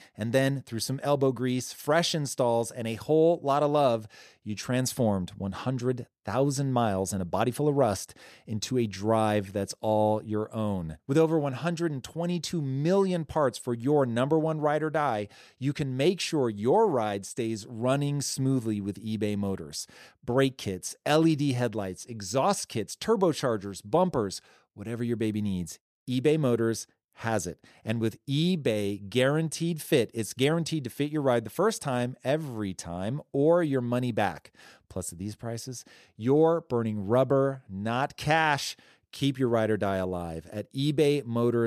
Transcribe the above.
and then through some elbow grease fresh installs and a whole lot of love you transformed 100 Thousand miles and a body full of rust into a drive that's all your own. With over 122 million parts for your number one ride or die, you can make sure your ride stays running smoothly with eBay Motors. Brake kits, LED headlights, exhaust kits, turbochargers, bumpers, whatever your baby needs, eBay Motors has it and with ebay guaranteed fit it's guaranteed to fit your ride the first time every time or your money back plus at these prices you're burning rubber not cash keep your ride or die alive at